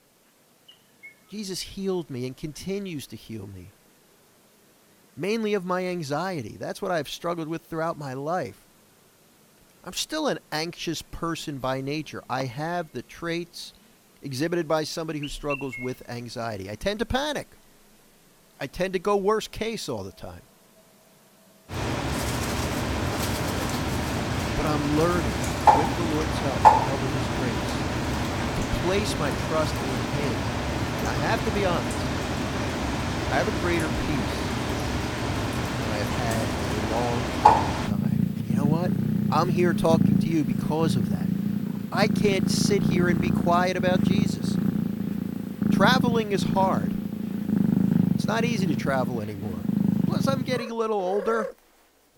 Jesus healed me and continues to heal me, mainly of my anxiety. That's what I've struggled with throughout my life. I'm still an anxious person by nature. I have the traits exhibited by somebody who struggles with anxiety, I tend to panic. I tend to go worst case all the time. But I'm learning with the Lord's help, with the help of his grace, to place my trust in him. And I have to be honest, I have a greater peace than I have had in a long, long time. And you know what? I'm here talking to you because of that. I can't sit here and be quiet about Jesus. Traveling is hard. It's not easy to travel anymore. Plus, I'm getting a little older.